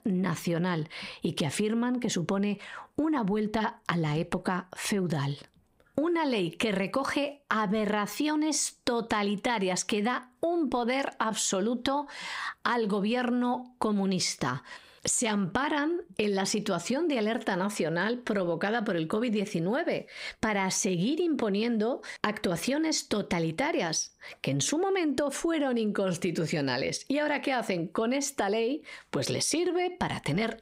nacional y que afirman que supone... Una vuelta a la época feudal. Una ley que recoge aberraciones totalitarias que da un poder absoluto al gobierno comunista. Se amparan en la situación de alerta nacional provocada por el COVID-19 para seguir imponiendo actuaciones totalitarias que en su momento fueron inconstitucionales. ¿Y ahora qué hacen con esta ley? Pues les sirve para tener